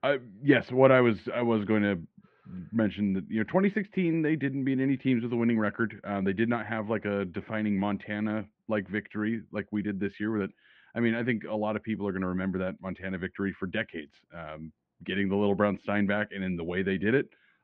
Yes. What I was I was going to mention that you know twenty sixteen they didn't beat any teams with a winning record. Um, they did not have like a defining Montana like victory like we did this year. with it I mean I think a lot of people are going to remember that Montana victory for decades. um Getting the little brown Stein back and in the way they did it.